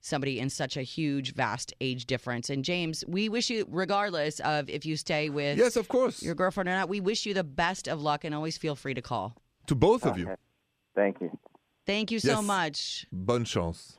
somebody in such a huge, vast age difference. And James, we wish you, regardless of if you stay with yes, of course, your girlfriend or not, we wish you the best of luck and always feel free to call to both okay. of you. Thank you, thank you so yes. much. Bonne chance.